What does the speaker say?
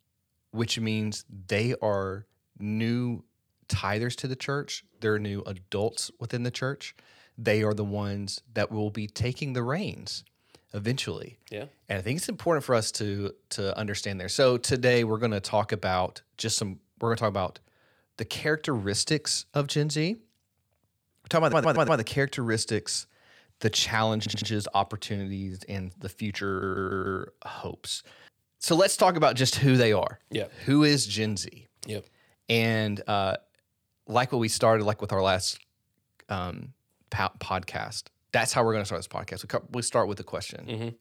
which means they are new tithers to the church they're new adults within the church they are the ones that will be taking the reins eventually yeah and i think it's important for us to to understand there so today we're going to talk about just some we're going to talk about the characteristics of gen z we're talking about the characteristics the challenges opportunities and the future hopes so let's talk about just who they are yeah who is gen z yeah and uh, like what we started like with our last um, po- podcast that's how we're going to start this podcast we, co- we start with a question mm-hmm